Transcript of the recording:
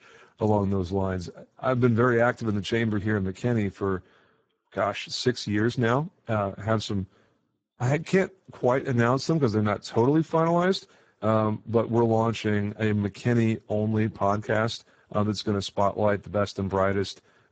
along those lines. I've been very active in the chamber here in McKinney for gosh, six years now. Uh, have some I can't quite announce them because they're not totally finalized. Um, but we're launching a McKinney only podcast uh, that's going to spotlight the best and brightest